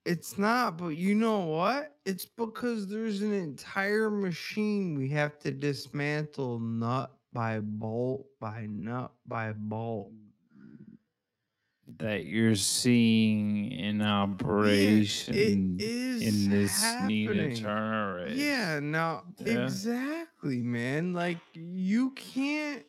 it's not, but you know what? It's because there's an entire machine we have to dismantle nut by bolt by nut by bolt that you're seeing in operation yeah, it is in this Nina Yeah, no, yeah. exactly, man. Like you can't